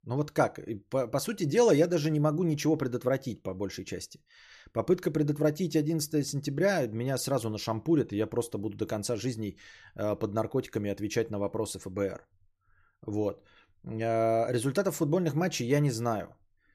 Ну вот как. И по, по сути дела, я даже не могу ничего предотвратить по большей части. Попытка предотвратить 11 сентября меня сразу нашампурит, и я просто буду до конца жизни э, под наркотиками отвечать на вопросы ФБР. Вот. Э, результатов футбольных матчей я не знаю.